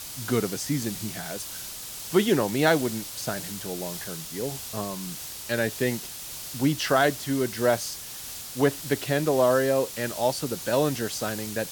good of a season he has. But you know me, I wouldn't sign him to a long term deal. Um, and I think we tried to address. With the Candelario and also the Bellinger signing, that